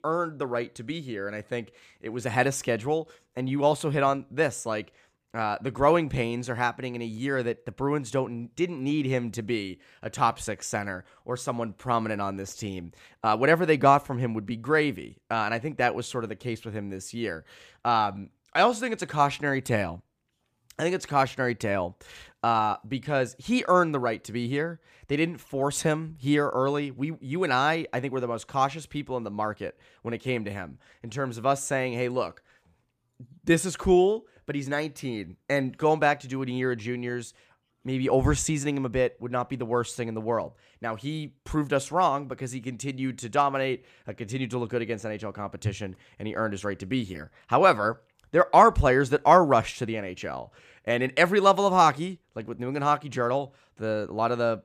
earned the right to be here and i think it was ahead of schedule and you also hit on this like uh, the growing pains are happening in a year that the Bruins don't didn't need him to be a top six center or someone prominent on this team. Uh, whatever they got from him would be gravy, uh, and I think that was sort of the case with him this year. Um, I also think it's a cautionary tale. I think it's a cautionary tale uh, because he earned the right to be here. They didn't force him here early. We, you, and I, I think were the most cautious people in the market when it came to him in terms of us saying, "Hey, look, this is cool." But he's 19, and going back to do it a year of juniors, maybe overseasoning him a bit would not be the worst thing in the world. Now, he proved us wrong because he continued to dominate, uh, continued to look good against NHL competition, and he earned his right to be here. However, there are players that are rushed to the NHL, and in every level of hockey, like with New England Hockey Journal, the, a lot of the